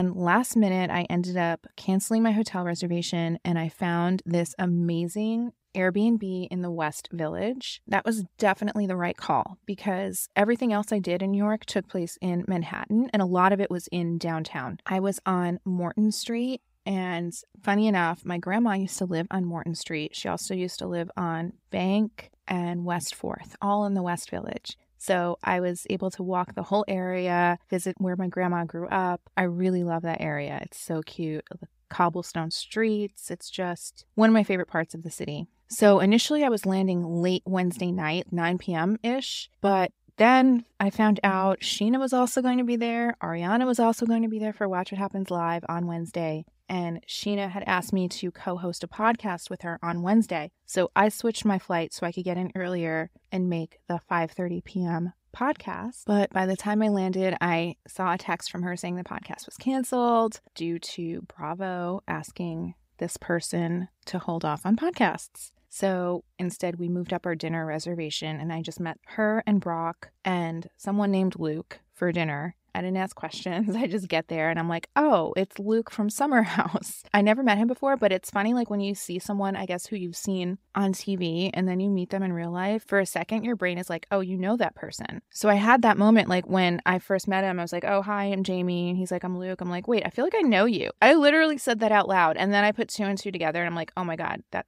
last minute, I ended up canceling my hotel reservation and I found this amazing Airbnb in the West Village. That was definitely the right call because everything else I did in New York took place in Manhattan and a lot of it was in downtown. I was on Morton Street. And funny enough, my grandma used to live on Morton Street. She also used to live on Bank and West Forth, all in the West Village. So, I was able to walk the whole area, visit where my grandma grew up. I really love that area. It's so cute. The cobblestone streets, it's just one of my favorite parts of the city. So, initially, I was landing late Wednesday night, 9 p.m. ish, but then I found out Sheena was also going to be there. Ariana was also going to be there for Watch What Happens Live on Wednesday and sheena had asked me to co-host a podcast with her on wednesday so i switched my flight so i could get in earlier and make the 5:30 p.m. podcast but by the time i landed i saw a text from her saying the podcast was canceled due to bravo asking this person to hold off on podcasts so instead we moved up our dinner reservation and i just met her and brock and someone named luke for dinner I didn't ask questions. I just get there and I'm like, oh, it's Luke from Summer House. I never met him before, but it's funny. Like when you see someone, I guess, who you've seen on TV and then you meet them in real life, for a second, your brain is like, oh, you know that person. So I had that moment like when I first met him, I was like, oh, hi, I'm Jamie. And he's like, I'm Luke. I'm like, wait, I feel like I know you. I literally said that out loud. And then I put two and two together and I'm like, oh my God,